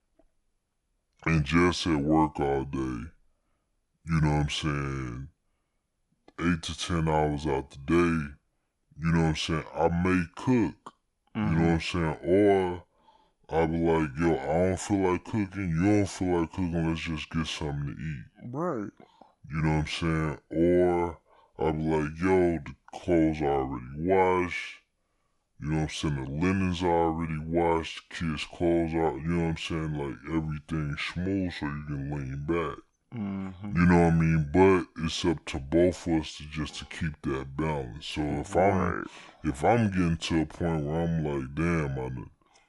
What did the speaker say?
and just at work all day you know what i'm saying eight to ten hours out the day you know what i'm saying i may cook you mm-hmm. know what i'm saying or i'll be like yo i don't feel like cooking you don't feel like cooking let's just get something to eat right you know what i'm saying or i'll be like yo the clothes are already washed you know what i'm saying the linen's are already washed the kids clothes are you know what i'm saying like everything's smooth so you can lean back mm-hmm. you know what i mean but it's up to both of us to just to keep that balance so if right. i'm if i'm getting to a point where i'm like damn i done